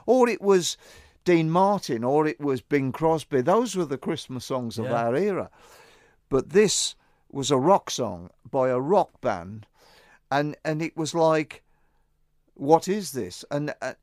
or it was Dean Martin, or it was Bing Crosby. Those were the Christmas songs yeah. of our era, but this was a rock song by a rock band, and and it was like what is this? and